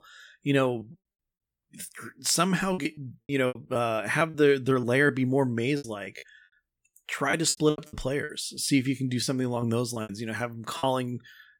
you know somehow get you know uh have the, their their lair be more maze like try to split up the players see if you can do something along those lines you know have them calling